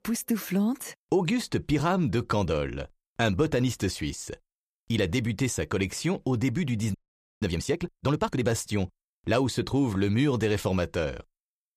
Auguste Pyram de Candolle, un botaniste suisse. Il a débuté sa collection au début du 19e siècle dans le parc des Bastions, là où se trouve le mur des réformateurs.